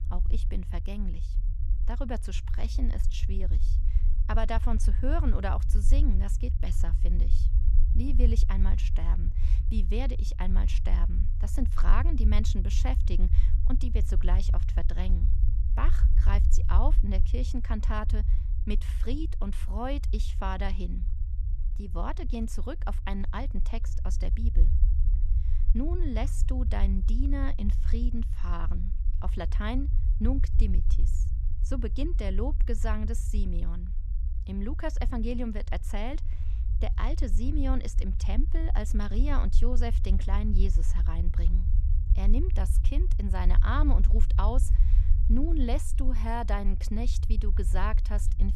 auch ich bin vergänglich. Darüber zu sprechen ist schwierig, aber davon zu hören oder auch zu singen, das geht besser, finde ich. Wie will ich einmal sterben? Wie werde ich einmal sterben? Das sind Fragen, die Menschen beschäftigen und die wir zugleich oft verdrängen. Bach greift sie auf in der Kirchenkantate Mit Fried und Freud ich fahre dahin. Die Worte gehen zurück auf einen alten Text aus der Bibel. Nun lässt du deinen Diener in Frieden fahren auf Latein Nunc dimittis«. So beginnt der Lobgesang des Simeon. Im Lukas Evangelium wird erzählt, der alte Simeon ist im Tempel, als Maria und Josef den kleinen Jesus hereinbringen. Er nimmt das Kind in seine Arme und ruft aus, nun lässt du Herr deinen Knecht, wie du gesagt hast, in